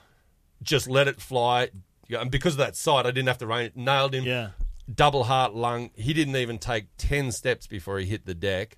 just let it fly. And because of that sight, I didn't have to rain. Nailed him. Yeah. Double heart, lung. He didn't even take 10 steps before he hit the deck.